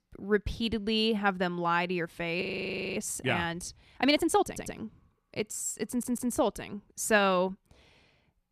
repeatedly have them lie to your face yeah. and I mean it's insulting. It's it's insulting. So